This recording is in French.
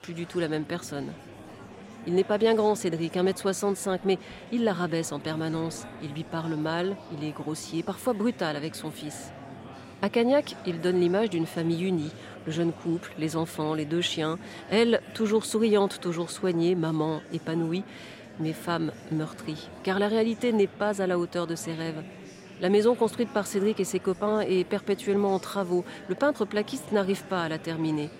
plus du tout la même personne. Il n'est pas bien grand, Cédric, un mètre soixante-cinq, mais il la rabaisse en permanence. Il lui parle mal, il est grossier, parfois brutal avec son fils. À Cagnac, il donne l'image d'une famille unie, le jeune couple, les enfants, les deux chiens, elle, toujours souriante, toujours soignée, maman épanouie, mais femme meurtrie, car la réalité n'est pas à la hauteur de ses rêves. La maison construite par Cédric et ses copains est perpétuellement en travaux. Le peintre-plaquiste n'arrive pas à la terminer.